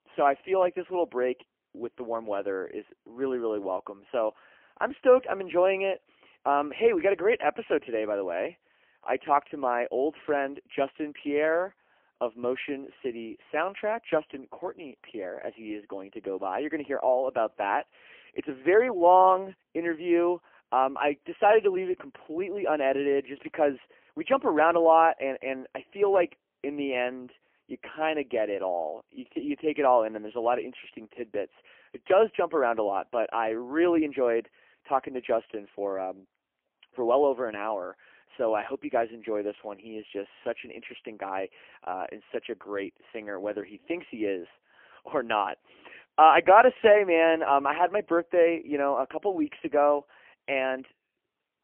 So I feel like this little break. With the warm weather is really, really welcome. So I'm stoked. I'm enjoying it. Um, hey, we got a great episode today, by the way. I talked to my old friend, Justin Pierre of Motion City Soundtrack, Justin Courtney Pierre, as he is going to go by. You're going to hear all about that. It's a very long interview. Um, I decided to leave it completely unedited just because we jump around a lot, and, and I feel like in the end, you kind of get it all you, t- you take it all in and there's a lot of interesting tidbits it does jump around a lot but I really enjoyed talking to Justin for um, for well over an hour so I hope you guys enjoy this one he is just such an interesting guy uh, and such a great singer whether he thinks he is or not uh, I gotta say man um, I had my birthday you know a couple weeks ago and